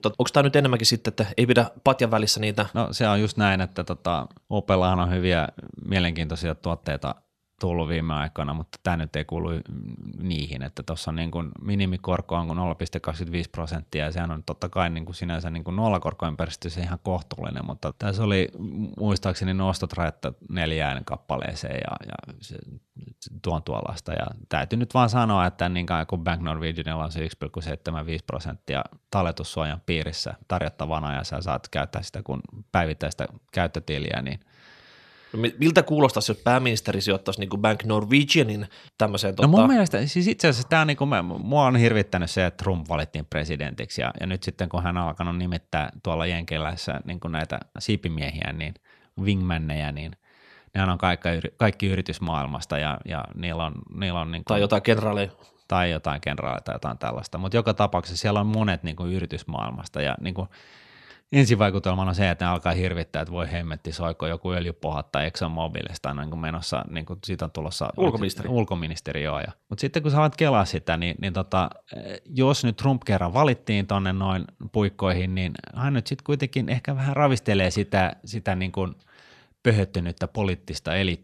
onko tämä nyt enemmänkin sitten, että ei pidä patjan välissä niitä? No se on just näin, että tota, OPElla on hyviä, mielenkiintoisia tuotteita tullut viime aikoina, mutta tämä nyt ei kuulu niihin, että tuossa niin kuin minimikorko on kuin 0,25 prosenttia ja sehän on totta kai niin sinänsä niin ihan kohtuullinen, mutta tässä oli muistaakseni nostot rajatta neljään kappaleeseen ja, ja se tuon tuollaista täytyy nyt vaan sanoa, että niin kai, kun Bank Norwegianilla on se 1,75 prosenttia talletussuojan piirissä tarjottavana ja sä saat käyttää sitä kun päivittäistä käyttötiliä, niin miltä kuulostaisi, jos pääministeri sijoittaisi niin Bank Norwegianin tämmöiseen? No mun mielestä, siis itse asiassa tämä on niin kuin, mua on hirvittänyt se, että Trump valittiin presidentiksi, ja, ja, nyt sitten kun hän on alkanut nimittää tuolla jenkelässä, niin kuin näitä siipimiehiä, niin wingmanneja, niin ne on kaikki, kaikki yritysmaailmasta, ja, ja niillä on... Niillä on niin kuin, tai jotain kenraaleja. Tai jotain kenraaleja tai jotain tällaista, mutta joka tapauksessa siellä on monet niin yritysmaailmasta, ja niin kuin, Ensin vaikutelman on se, että ne alkaa hirvittää, että voi hemmetti, soiko joku öljypohatta Exxon-Mobilesta menossa, niin kuin siitä on tulossa ulkoministeriöä, ulkoministeriö, mutta sitten kun sä alat kelaa sitä, niin, niin tota, jos nyt Trump kerran valittiin tuonne noin puikkoihin, niin hän nyt sitten kuitenkin ehkä vähän ravistelee sitä, sitä niin pöhöttynyttä poliittista